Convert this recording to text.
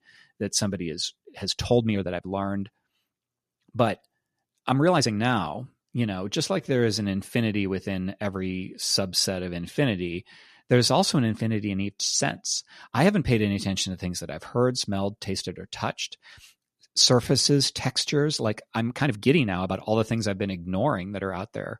that somebody has has told me, or that I've learned. But I'm realizing now, you know, just like there is an infinity within every subset of infinity there's also an infinity in each sense i haven't paid any attention to things that i've heard smelled tasted or touched surfaces textures like i'm kind of giddy now about all the things i've been ignoring that are out there